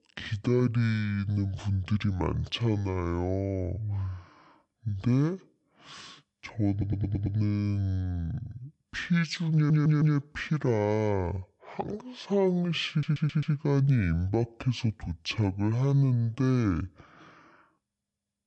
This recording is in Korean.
기다리는 분들이 많잖아요. 근데 저는 피 중에 피라 항상 시간이 임박해서 도착을 하는데